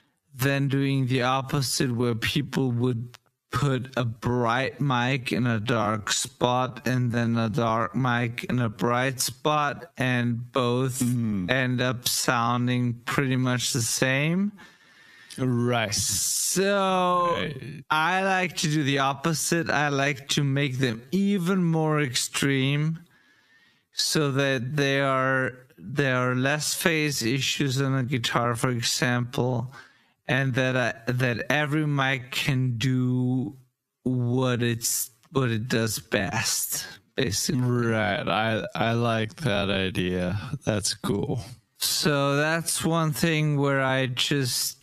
than doing the opposite, where people would put a bright mic in a dark spot and then a dark mic in a bright spot, and both mm. end up sounding pretty much the same. Right. So right. I like to do the opposite, I like to make them even more extreme so that there are they are less phase issues on the guitar for example and that that every mic can do what it's what it does best basically right I, I like that idea that's cool so that's one thing where i just